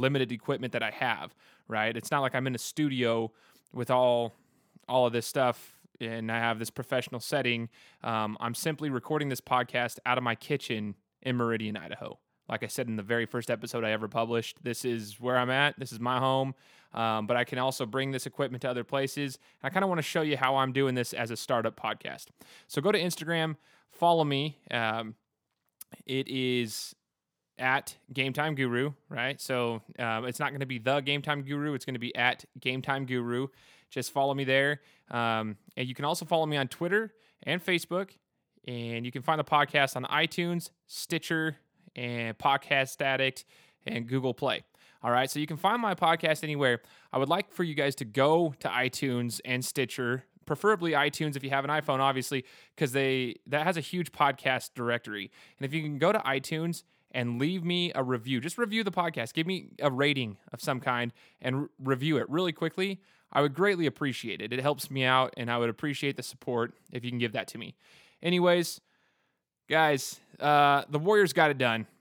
limited equipment that i have right it's not like i'm in a studio with all all of this stuff and i have this professional setting um, i'm simply recording this podcast out of my kitchen in meridian idaho like I said in the very first episode I ever published, this is where I'm at. This is my home. Um, but I can also bring this equipment to other places. And I kind of want to show you how I'm doing this as a startup podcast. So go to Instagram, follow me. Um, it is at Game Time Guru, right? So um, it's not going to be the Game Time Guru, it's going to be at Game Time Guru. Just follow me there. Um, and you can also follow me on Twitter and Facebook. And you can find the podcast on iTunes, Stitcher, and podcast static and Google Play. All right, so you can find my podcast anywhere. I would like for you guys to go to iTunes and Stitcher, preferably iTunes if you have an iPhone obviously, cuz they that has a huge podcast directory. And if you can go to iTunes and leave me a review, just review the podcast, give me a rating of some kind and re- review it really quickly. I would greatly appreciate it. It helps me out and I would appreciate the support if you can give that to me. Anyways, Guys, uh, the Warriors got it done.